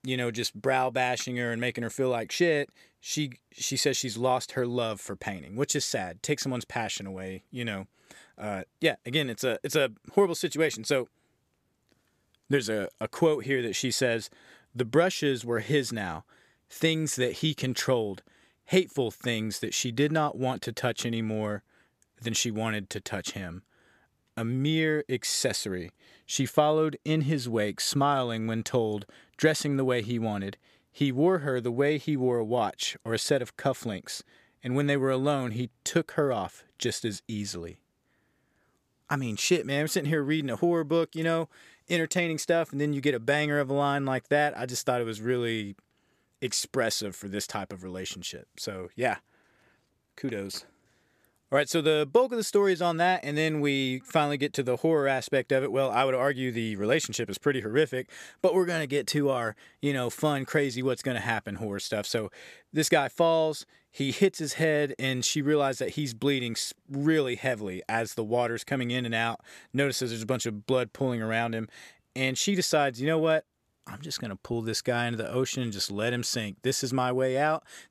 you know, just brow bashing her and making her feel like shit, she she says she's lost her love for painting, which is sad. Take someone's passion away, you know. Uh, yeah, again, it's a it's a horrible situation. So there's a, a quote here that she says, "The brushes were his now, things that he controlled hateful things that she did not want to touch any more than she wanted to touch him a mere accessory she followed in his wake smiling when told dressing the way he wanted he wore her the way he wore a watch or a set of cufflinks and when they were alone he took her off just as easily i mean shit man i'm sitting here reading a horror book you know entertaining stuff and then you get a banger of a line like that i just thought it was really Expressive for this type of relationship, so yeah, kudos. All right, so the bulk of the story is on that, and then we finally get to the horror aspect of it. Well, I would argue the relationship is pretty horrific, but we're going to get to our you know, fun, crazy, what's going to happen horror stuff. So this guy falls, he hits his head, and she realized that he's bleeding really heavily as the water's coming in and out. Notices there's a bunch of blood pulling around him, and she decides, you know what. I'm just gonna pull this guy into the ocean and just let him sink. This is my way out.